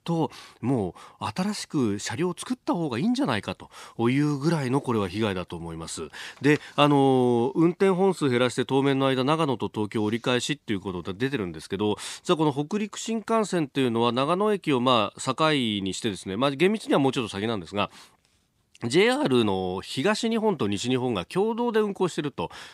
ともう新しく車両を作った方がいいんじゃないかというぐらいのこれは日がだと思いますで、あのー、運転本数減らして当面の間、長野と東京を折り返しっていうことが出てるんですけど、あこの北陸新幹線っていうのは長野駅をまあ境にして、ですね、まあ、厳密にはもうちょっと先なんですが、JR の東日本と西日本が共同で運行してると